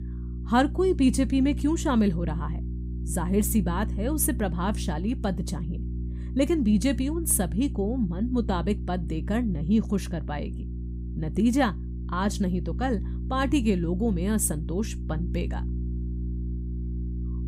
हर कोई बीजेपी में क्यों शामिल हो रहा है जाहिर सी बात है उसे प्रभावशाली पद चाहिए लेकिन बीजेपी उन सभी को मन मुताबिक पद देकर नहीं खुश कर पाएगी नतीजा आज नहीं तो कल पार्टी के लोगों में असंतोष पनपेगा।